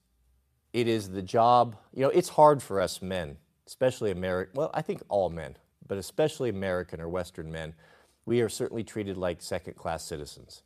it is the job. You know, it's hard for us men, especially American. Well, I think all men, but especially American or Western men, we are certainly treated like second-class citizens.